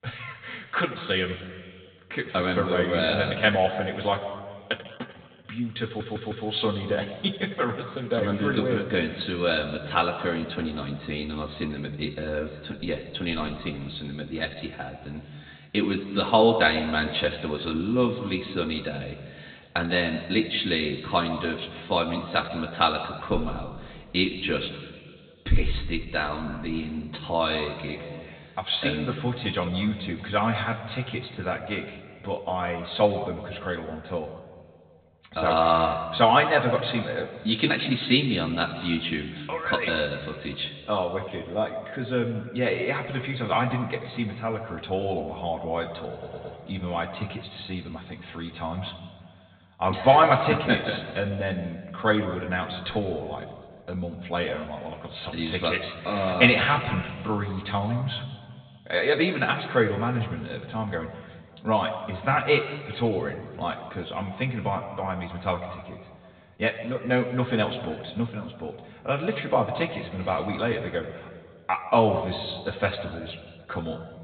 couldn't see them for, for rain and then it came off, and it was like a beautiful sunny day for the rest of the day. I remember really go, going to uh, Metallica in 2019, and I seen them at the uh, t- yeah 2019. I seen them at the Etihad, and it was the whole day in Manchester was a lovely sunny day, and then literally kind of five minutes after Metallica come out, it just pissed it down the entire gig. Yeah. I've seen um, the footage on YouTube because I had tickets to that gig. But I sold them because Cradle were on tour. So, uh, so I never got to see. Me- you can actually see me on that YouTube oh, really? co- uh, footage. Oh, wicked. Like, because, um, yeah, it happened a few times. I didn't get to see Metallica at all on the Hardwired tour, even though I had tickets to see them, I think three times. I would buy my tickets, and then Cradle would announce a tour like a month later. and I'm like, well, I've got to sell and tickets. Like, uh... And it happened three times. They even asked Cradle management at the time, going, Right, is that it for touring? Like, because I'm thinking about buying these Metallica tickets. Yep, no, no, nothing else booked, nothing else booked. And I'd literally buy the tickets, and then about a week later, they go, Oh, this a festival's come up.